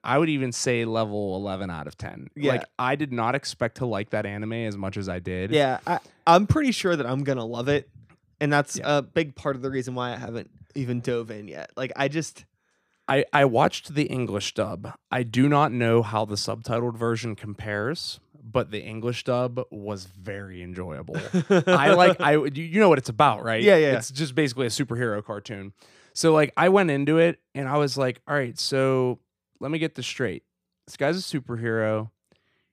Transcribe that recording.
i would even say level 11 out of 10 yeah. like i did not expect to like that anime as much as i did yeah I, i'm pretty sure that i'm gonna love it and that's yeah. a big part of the reason why i haven't even dove in yet like i just i i watched the english dub i do not know how the subtitled version compares but the English dub was very enjoyable. I like I you know what it's about, right? Yeah, yeah. It's yeah. just basically a superhero cartoon. So like I went into it and I was like, all right. So let me get this straight. This guy's a superhero.